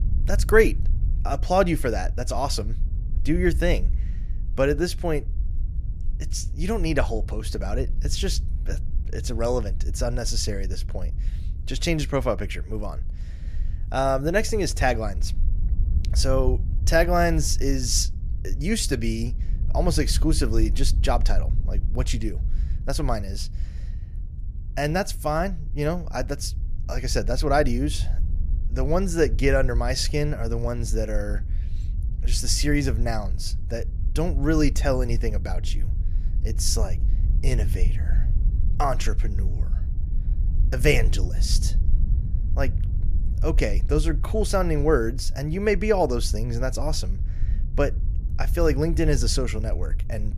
that's great. I applaud you for that. That's awesome. Do your thing. But at this point, it's you don't need a whole post about it. It's just it's irrelevant. It's unnecessary at this point just change his profile picture move on um, the next thing is taglines so taglines is it used to be almost exclusively just job title like what you do that's what mine is and that's fine you know I, that's like i said that's what i'd use the ones that get under my skin are the ones that are just a series of nouns that don't really tell anything about you it's like innovator entrepreneur evangelist like okay those are cool sounding words and you may be all those things and that's awesome but i feel like linkedin is a social network and